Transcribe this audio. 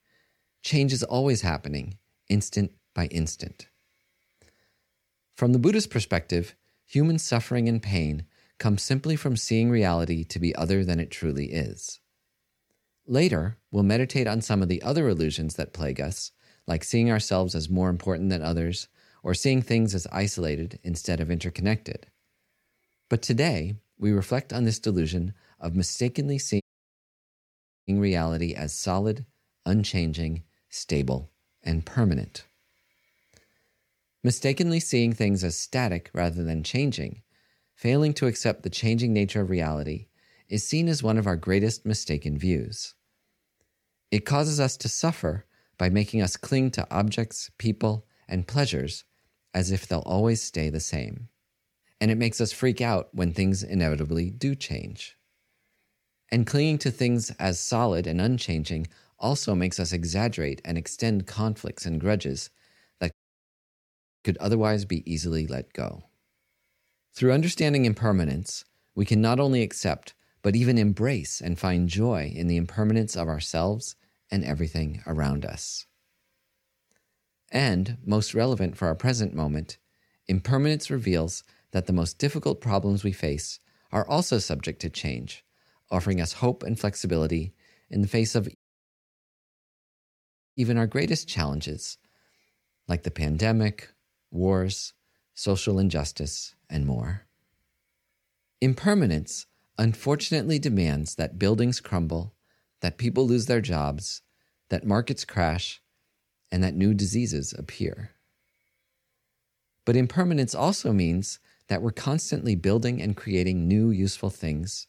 Change is always happening, instant by instant. From the Buddhist perspective, human suffering and pain come simply from seeing reality to be other than it truly is. Later, we'll meditate on some of the other illusions that plague us, like seeing ourselves as more important than others, or seeing things as isolated instead of interconnected. But today, we reflect on this delusion of mistakenly seeing reality as solid, unchanging, stable, and permanent. Mistakenly seeing things as static rather than changing, failing to accept the changing nature of reality, is seen as one of our greatest mistaken views. It causes us to suffer by making us cling to objects, people, and pleasures as if they'll always stay the same. And it makes us freak out when things inevitably do change. And clinging to things as solid and unchanging also makes us exaggerate and extend conflicts and grudges that could otherwise be easily let go. Through understanding impermanence, we can not only accept, but even embrace and find joy in the impermanence of ourselves. And everything around us. And most relevant for our present moment, impermanence reveals that the most difficult problems we face are also subject to change, offering us hope and flexibility in the face of even our greatest challenges, like the pandemic, wars, social injustice, and more. Impermanence unfortunately demands that buildings crumble, that people lose their jobs, that markets crash. And that new diseases appear. But impermanence also means that we're constantly building and creating new useful things,